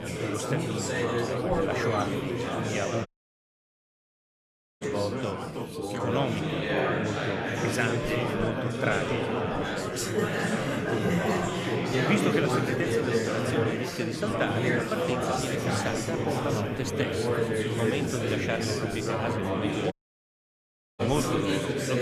dello sterminio degli ebrei, della Shoah medesima, che ha avuto risvolto economico molto pesante e molto tragico per gli ebrei coinvolti. Visto che la segretezza dell'operazione rischia di saltare, la partenza viene fissata per la notte stessa. Il momento di lasciare le proprie case, il momento di lasciare molto doloroso.